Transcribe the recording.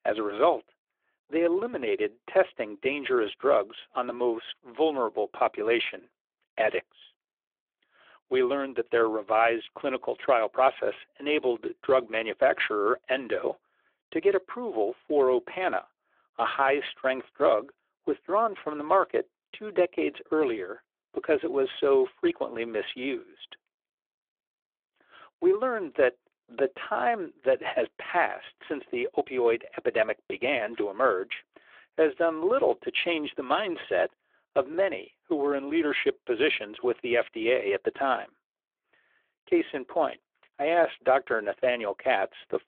as a result, they eliminated testing dangerous drugs on the most vulnerable population addicts. We learned that their revised clinical trial process enabled drug manufacturer Endo to get approval for Opana, a high strength drug withdrawn from the market two decades earlier because it was so frequently misused. We learned that the time that has passed since the opioid epidemic began to emerge has done little to change the mindset. Of many who were in leadership positions with the FDA at the time. Case in point, I asked Dr. Nathaniel Katz, the